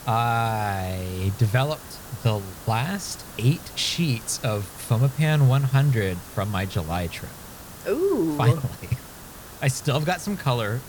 I developed the last eight sheets of Fomapan 100 from my July trip. Ooh! Finally, I still have got some color,